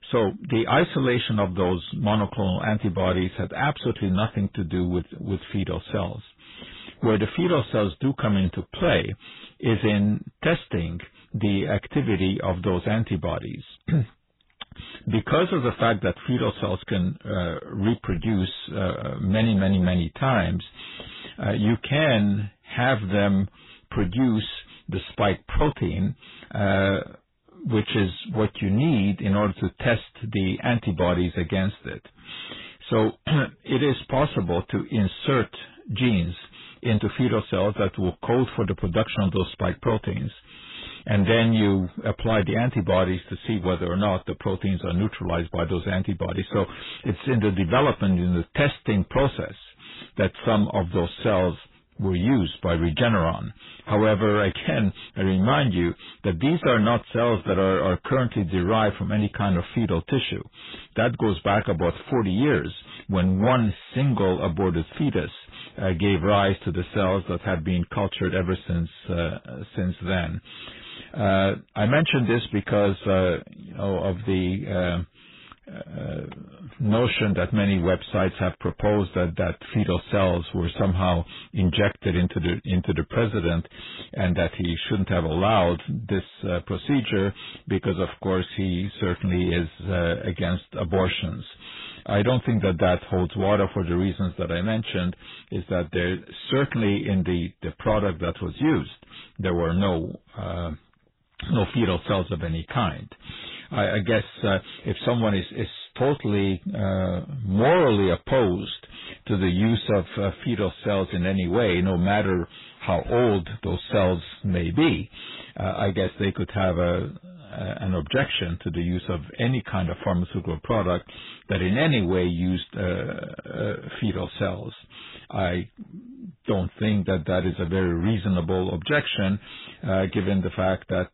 so the isolation of those monoclonal antibodies had absolutely nothing to do with with fetal cells where the fetal cells do come into play is in testing the activity of those antibodies Because of the fact that fetal cells can uh, reproduce uh, many, many, many times, uh, you can have them produce the spike protein, uh, which is what you need in order to test the antibodies against it. So it is possible to insert. Genes into fetal cells that will code for the production of those spike proteins. And then you apply the antibodies to see whether or not the proteins are neutralized by those antibodies. So it's in the development, in the testing process, that some of those cells. Were used by Regeneron. However, again, I remind you that these are not cells that are, are currently derived from any kind of fetal tissue. That goes back about forty years, when one single aborted fetus uh, gave rise to the cells that have been cultured ever since. Uh, since then, uh, I mentioned this because uh, you know of the. Uh, uh, notion that many websites have proposed that, that fetal cells were somehow injected into the into the president and that he shouldn't have allowed this uh, procedure because of course he certainly is uh, against abortions i don't think that that holds water for the reasons that i mentioned is that there certainly in the the product that was used there were no uh, no fetal cells of any kind. I, I guess uh, if someone is, is totally uh, morally opposed to the use of uh, fetal cells in any way, no matter how old those cells may be, uh, I guess they could have a, a, an objection to the use of any kind of pharmaceutical product that in any way used uh, uh, fetal cells. I don't think that that is a very reasonable objection uh, given the fact that